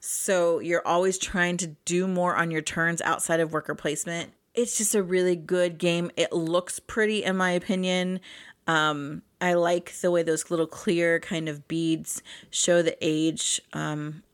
So you're always trying to do more on your turns outside of worker placement. It's just a really good game. It looks pretty, in my opinion. Um, I like the way those little clear kind of beads show the age um,